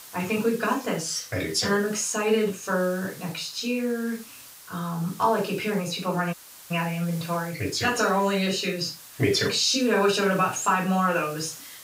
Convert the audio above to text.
I think we've got this. I do too. And I'm excited for next year. Um, all I keep hearing is people running out of inventory. Me too. That's our only issues. Me too. Like, shoot, I wish I would have bought five more of those.